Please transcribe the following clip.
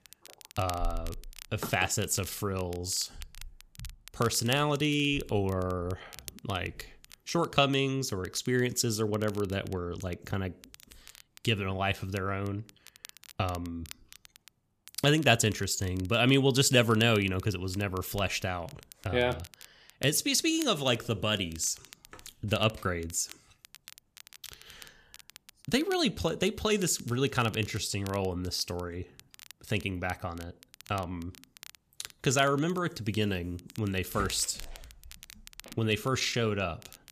uh, facets of Frill's personality or like shortcomings or experiences or whatever that were like kind of given a life of their own. Um, I think that's interesting. But I mean, we'll just never know, you know, because it was never fleshed out. Yeah. Uh, and speaking of like the buddies, the upgrades. They really play. They play this really kind of interesting role in this story, thinking back on it, because um, I remember at the beginning when they first, when they first showed up,